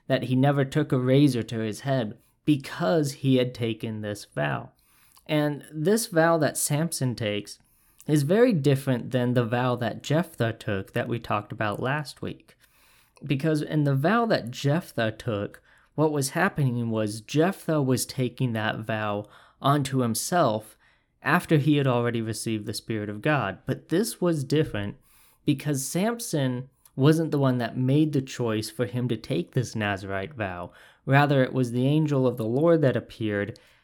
that he never took a razor to his head because he had taken this vow and this vow that Samson takes is very different than the vow that Jephthah took that we talked about last week because in the vow that Jephthah took what was happening was Jephthah was taking that vow onto himself after he had already received the Spirit of God. But this was different because Samson wasn't the one that made the choice for him to take this Nazarite vow. Rather, it was the angel of the Lord that appeared